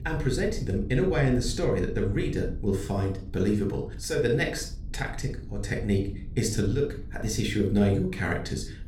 and presenting them in a way in the story that the reader will find believable. So the next Tactic or technique is to look at this issue of knowing your characters